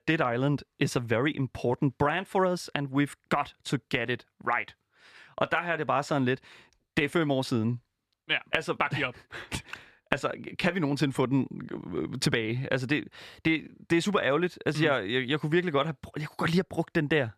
Dead Island is a very important brand for us, and we've got to get it right. Og der har det bare sådan lidt, det er før år siden, Ja, altså, op. altså, kan vi nogensinde få den øh, tilbage? Altså, det, det, det er super ærgerligt. Altså, mm. jeg, jeg, jeg, kunne virkelig godt have brugt, jeg kunne godt lige have brugt den der.